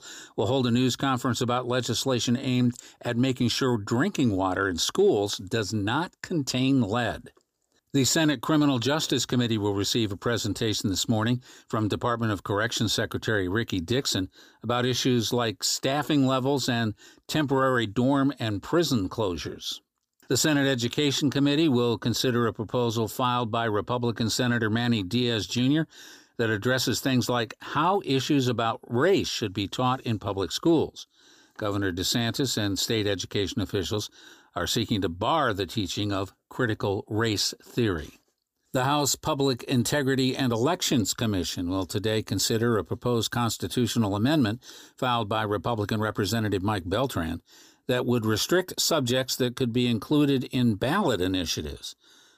will hold a news conference about legislation aimed at making sure drinking water in schools does not contain lead. The Senate Criminal Justice Committee will receive a presentation this morning from Department of Corrections Secretary Ricky Dixon about issues like staffing levels and temporary dorm and prison closures. The Senate Education Committee will consider a proposal filed by Republican Senator Manny Diaz Jr. that addresses things like how issues about race should be taught in public schools. Governor DeSantis and state education officials are seeking to bar the teaching of critical race theory. The House Public Integrity and Elections Commission will today consider a proposed constitutional amendment filed by Republican Representative Mike Beltran. That would restrict subjects that could be included in ballot initiatives.